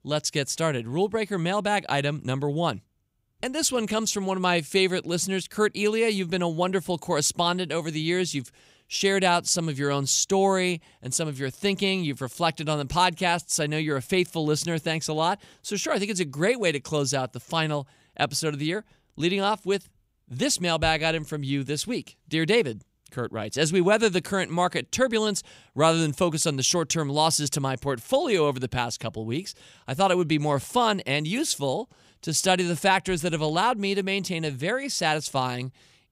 let's get started. Rule Breaker mailbag item number one. And this one comes from one of my favorite listeners, Kurt Elia. You've been a wonderful correspondent over the years. You've shared out some of your own story and some of your thinking. You've reflected on the podcasts. I know you're a faithful listener. Thanks a lot. So, sure, I think it's a great way to close out the final episode of the year, leading off with this mailbag item from you this week. Dear David kurt writes as we weather the current market turbulence rather than focus on the short-term losses to my portfolio over the past couple of weeks i thought it would be more fun and useful to study the factors that have allowed me to maintain a very satisfying